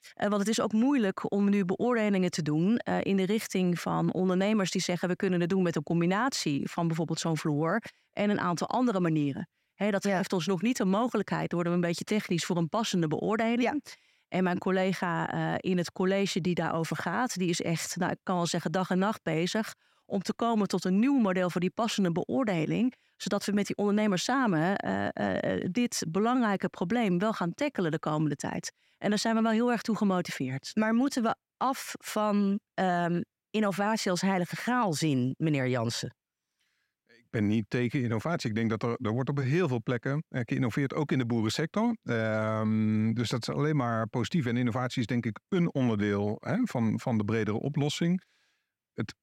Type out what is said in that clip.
Want het is ook moeilijk om nu beoordelingen te doen uh, in de richting van ondernemers, die zeggen we kunnen het doen met een combinatie van bijvoorbeeld zo'n vloer en een aantal andere manieren. Hey, dat ja. geeft ons nog niet de mogelijkheid, worden we een beetje technisch voor een passende beoordeling. Ja. En mijn collega uh, in het college die daarover gaat, die is echt, nou, ik kan wel zeggen, dag en nacht bezig om te komen tot een nieuw model voor die passende beoordeling... zodat we met die ondernemers samen... Uh, uh, dit belangrijke probleem wel gaan tackelen de komende tijd. En daar zijn we wel heel erg toe gemotiveerd. Maar moeten we af van uh, innovatie als heilige graal zien, meneer Jansen? Ik ben niet tegen innovatie. Ik denk dat er, er wordt op heel veel plekken... je innoveert ook in de boerensector. Uh, dus dat is alleen maar positief. En innovatie is denk ik een onderdeel hè, van, van de bredere oplossing... Het,